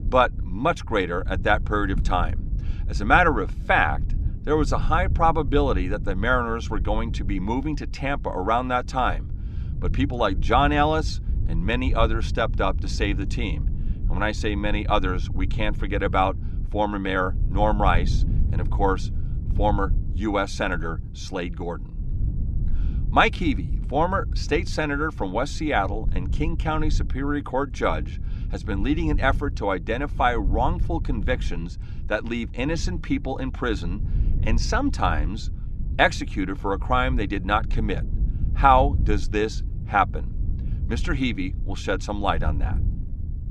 but much greater at that period of time. As a matter of fact, there was a high probability that the Mariners were going to be moving to Tampa around that time. But people like John Ellis and many others stepped up to save the team. And when I say many others, we can't forget about former Mayor Norm Rice and, of course, former U.S. Senator Slade Gordon. Mike Heavey, former state senator from West Seattle and King County Superior Court judge, has been leading an effort to identify wrongful convictions that leave innocent people in prison and sometimes executed for a crime they did not commit. How does this? happen mr heavey will shed some light on that